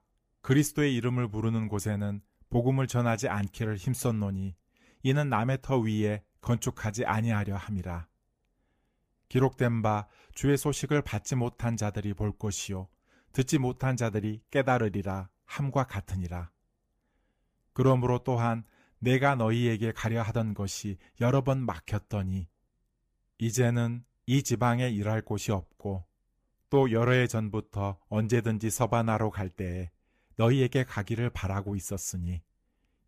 그리스도의 이름을 부르는 곳에는 복음을 전하지 않기를 힘썼노니, 이는 남의 터 위에 건축하지 아니하려 함이라. 기록된 바 주의 소식을 받지 못한 자들이 볼 것이요, 듣지 못한 자들이 깨달으리라 함과 같으니라. 그러므로 또한 내가 너희에게 가려하던 것이 여러 번 막혔더니, 이제는 이 지방에 일할 곳이 없고, 또 여러 해 전부터 언제든지 서반나로갈 때에, 너희에게 가기를 바라고 있었으니